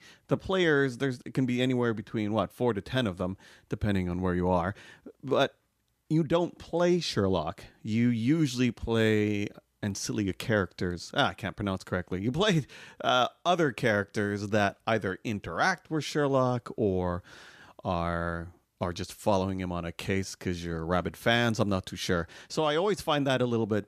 the players there's it can be anywhere between what four to ten of them, depending on where you are, but you don't play Sherlock. You usually play and silly characters. Ah, I can't pronounce correctly. You play uh, other characters that either interact with Sherlock or are. Are just following him on a case because you're rabid fans. I'm not too sure, so I always find that a little bit.